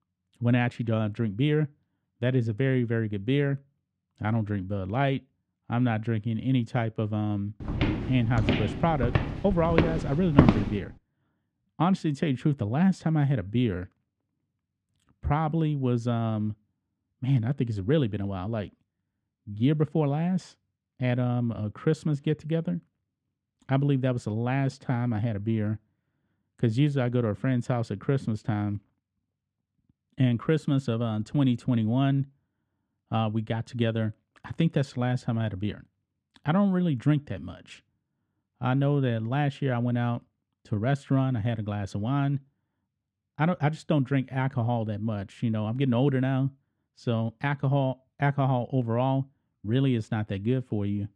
when I actually uh, drink beer. That is a very, very good beer. I don't drink Bud Light. I'm not drinking any type of um Anheuser Busch product. Overall, guys, I really don't drink beer. Honestly, to tell you the truth, the last time I had a beer probably was, um man, I think it's really been a while, like year before last at um, a Christmas get together. I believe that was the last time I had a beer because usually I go to a friend's house at Christmas time and Christmas of um, 2021. Uh, we got together i think that's the last time i had a beer i don't really drink that much i know that last year i went out to a restaurant i had a glass of wine i don't i just don't drink alcohol that much you know i'm getting older now so alcohol alcohol overall really is not that good for you